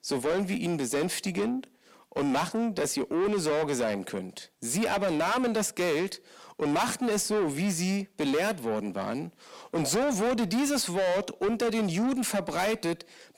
so wollen wir ihn besänftigen und machen, dass ihr ohne Sorge sein könnt. Sie aber nahmen das Geld und machten es so, wie sie belehrt worden waren. Und so wurde dieses Wort unter den Juden verbreitet